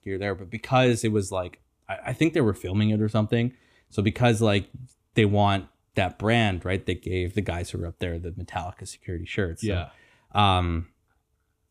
gear there. But because it was like, I, I think they were filming it or something. So, because like, they want, that brand, right? They gave the guys who were up there the Metallica Security shirts. Yeah. So, um